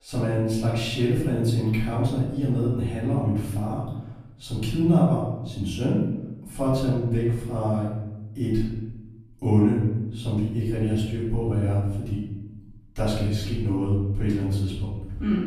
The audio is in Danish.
som er en slags sjælefrende til en counter, i og med, at den handler om en far, som kidnapper sin søn, for at tage dem væk fra et onde, som vi ikke rigtig har styr på, hvad er, fordi der skal ske noget på et eller andet tidspunkt.